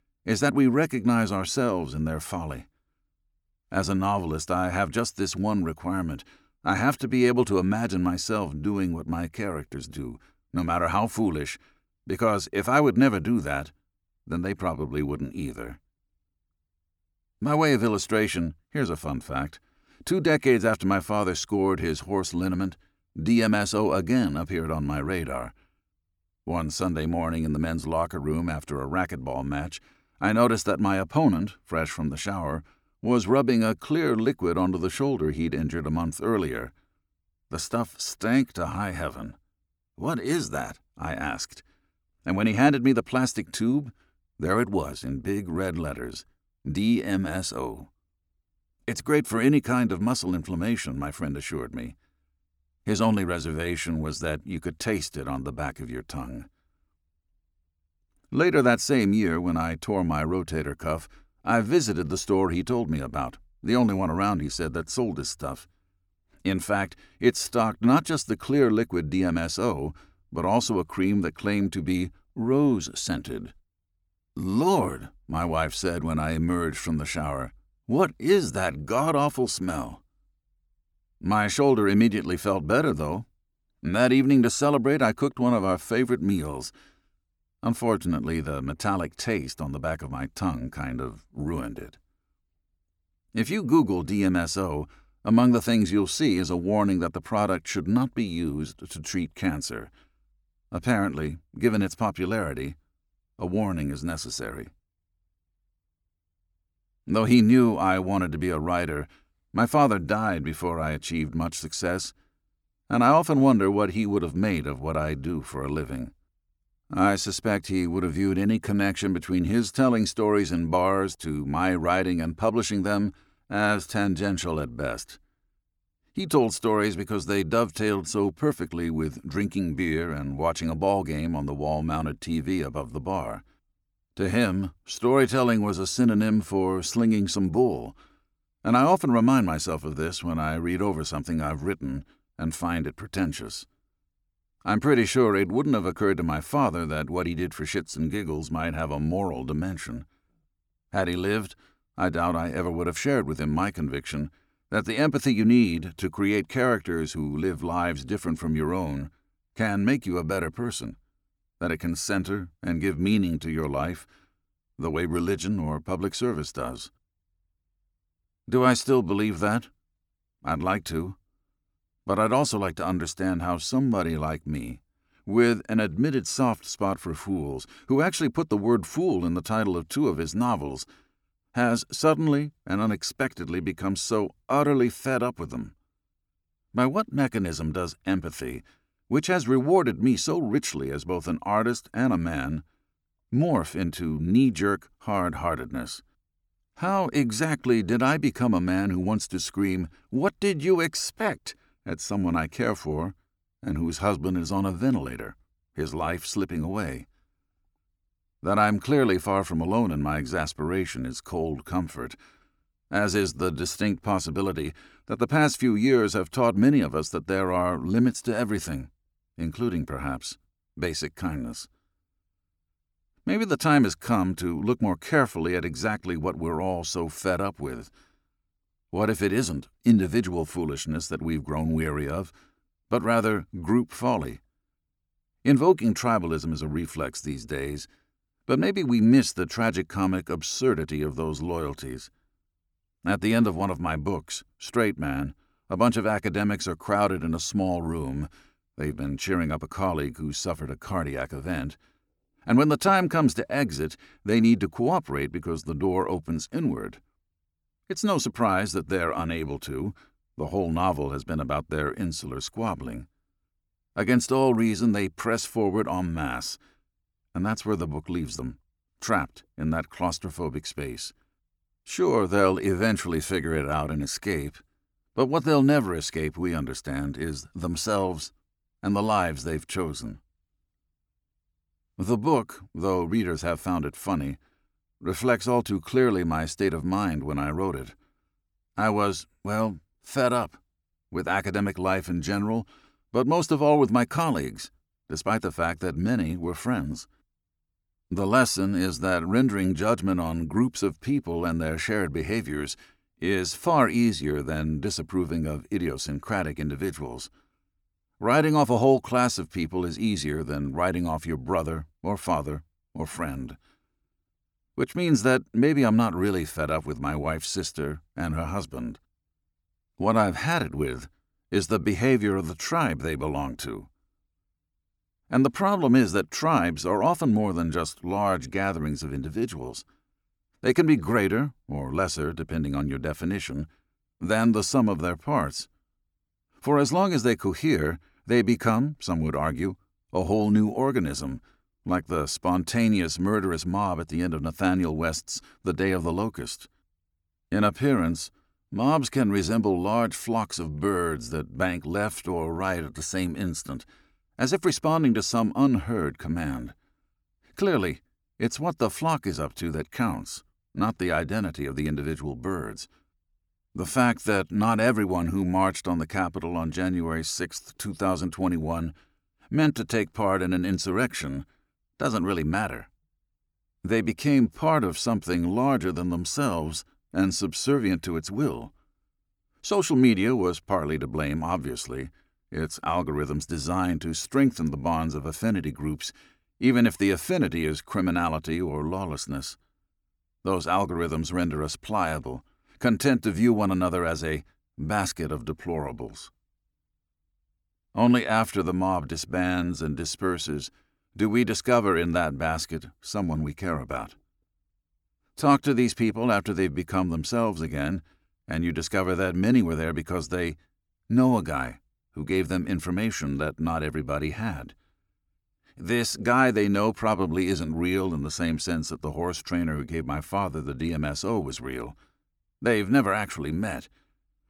is that we recognize ourselves in their folly. As a novelist, I have just this one requirement. I have to be able to imagine myself doing what my characters do, no matter how foolish, because if I would never do that, then they probably wouldn't either. By way of illustration, here's a fun fact. Two decades after my father scored his horse liniment, DMSO again appeared on my radar. One Sunday morning in the men's locker room after a racquetball match, I noticed that my opponent, fresh from the shower, was rubbing a clear liquid onto the shoulder he'd injured a month earlier. The stuff stank to high heaven. What is that? I asked. And when he handed me the plastic tube, there it was in big red letters DMSO. It's great for any kind of muscle inflammation, my friend assured me. His only reservation was that you could taste it on the back of your tongue. Later that same year, when I tore my rotator cuff, I visited the store he told me about, the only one around, he said, that sold his stuff. In fact, it stocked not just the clear liquid DMSO, but also a cream that claimed to be rose scented. Lord, my wife said when I emerged from the shower, what is that god awful smell? My shoulder immediately felt better, though. That evening, to celebrate, I cooked one of our favorite meals. Unfortunately, the metallic taste on the back of my tongue kind of ruined it. If you Google DMSO, among the things you'll see is a warning that the product should not be used to treat cancer. Apparently, given its popularity, a warning is necessary. Though he knew I wanted to be a writer, my father died before I achieved much success, and I often wonder what he would have made of what I do for a living. I suspect he would have viewed any connection between his telling stories in bars to my writing and publishing them as tangential at best. He told stories because they dovetailed so perfectly with drinking beer and watching a ball game on the wall mounted TV above the bar. To him, storytelling was a synonym for slinging some bull. And I often remind myself of this when I read over something I've written and find it pretentious. I'm pretty sure it wouldn't have occurred to my father that what he did for shits and giggles might have a moral dimension. Had he lived, I doubt I ever would have shared with him my conviction that the empathy you need to create characters who live lives different from your own can make you a better person, that it can center and give meaning to your life the way religion or public service does. Do I still believe that? I'd like to. But I'd also like to understand how somebody like me, with an admitted soft spot for fools, who actually put the word fool in the title of two of his novels, has suddenly and unexpectedly become so utterly fed up with them. By what mechanism does empathy, which has rewarded me so richly as both an artist and a man, morph into knee jerk hard heartedness? How exactly did I become a man who wants to scream, What did you expect? at someone I care for, and whose husband is on a ventilator, his life slipping away? That I'm clearly far from alone in my exasperation is cold comfort, as is the distinct possibility that the past few years have taught many of us that there are limits to everything, including, perhaps, basic kindness. Maybe the time has come to look more carefully at exactly what we're all so fed up with. What if it isn't individual foolishness that we've grown weary of, but rather group folly? Invoking tribalism is a reflex these days, but maybe we miss the tragicomic absurdity of those loyalties. At the end of one of my books, Straight Man, a bunch of academics are crowded in a small room. They've been cheering up a colleague who suffered a cardiac event. And when the time comes to exit, they need to cooperate because the door opens inward. It's no surprise that they're unable to. The whole novel has been about their insular squabbling. Against all reason, they press forward en masse. And that's where the book leaves them trapped in that claustrophobic space. Sure, they'll eventually figure it out and escape. But what they'll never escape, we understand, is themselves and the lives they've chosen. The book, though readers have found it funny, reflects all too clearly my state of mind when I wrote it. I was, well, fed up with academic life in general, but most of all with my colleagues, despite the fact that many were friends. The lesson is that rendering judgment on groups of people and their shared behaviors is far easier than disapproving of idiosyncratic individuals. Writing off a whole class of people is easier than riding off your brother or father or friend. Which means that maybe I'm not really fed up with my wife's sister and her husband. What I've had it with is the behavior of the tribe they belong to. And the problem is that tribes are often more than just large gatherings of individuals. They can be greater or lesser, depending on your definition, than the sum of their parts. For as long as they cohere, they become, some would argue, a whole new organism, like the spontaneous murderous mob at the end of Nathaniel West's The Day of the Locust. In appearance, mobs can resemble large flocks of birds that bank left or right at the same instant, as if responding to some unheard command. Clearly, it's what the flock is up to that counts, not the identity of the individual birds the fact that not everyone who marched on the capital on january 6th 2021 meant to take part in an insurrection doesn't really matter they became part of something larger than themselves and subservient to its will social media was partly to blame obviously its algorithms designed to strengthen the bonds of affinity groups even if the affinity is criminality or lawlessness those algorithms render us pliable Content to view one another as a basket of deplorables. Only after the mob disbands and disperses do we discover in that basket someone we care about. Talk to these people after they've become themselves again, and you discover that many were there because they know a guy who gave them information that not everybody had. This guy they know probably isn't real in the same sense that the horse trainer who gave my father the DMSO was real. They've never actually met.